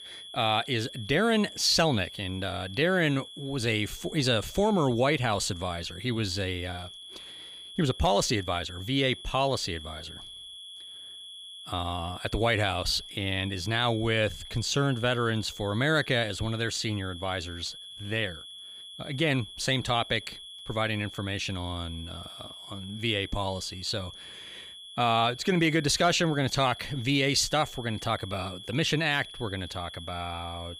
is Darren Selnick, and uh, Darren was a fo- he's a former White House advisor. He was a uh, he was a policy advisor, VA policy advisor, uh, at the White House, and is now with Concerned Veterans for America as one of their senior advisors. There, uh, again, same topic. Providing information on uh, on VA policy, so uh, it's going to be a good discussion. We're going to talk VA stuff. We're going to talk about the Mission Act. We're going to talk